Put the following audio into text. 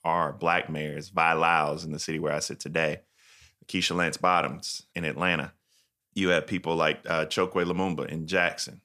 are. Black mayors, Vi Lyles in the city where I sit today, Keisha Lance Bottoms in Atlanta. You have people like uh, Chokwe Lumumba in Jackson.